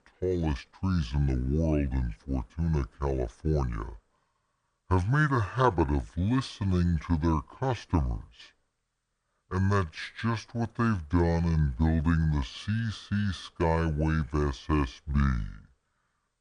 tallest trees in the world in Fortuna, California, have made a habit of listening to their customers. And that's just what they've done in building the CC Skywave SSB,